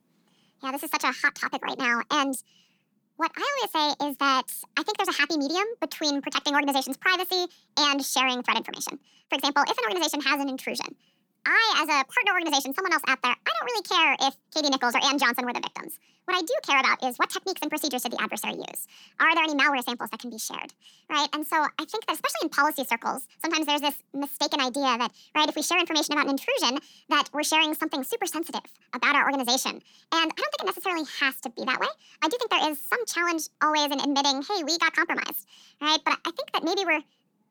Yeah, this is such a hot topic right now. And what I always say is that I think there's a happy medium between protecting organizations' privacy and sharing threat information. For example, if an organization has an intrusion, I, as a partner organization, someone else out there, I don't really care if Katie Nichols or Ann Johnson were the victims what i do care about is what techniques and procedures did the adversary use are there any malware samples that can be shared right and so i think that especially in policy circles sometimes there's this mistaken idea that right if we share information about an intrusion that we're sharing something super sensitive about our organization and i don't think it necessarily has to be that way I do think there is some challenge always in admitting hey we got compromised right but I, I think that maybe we're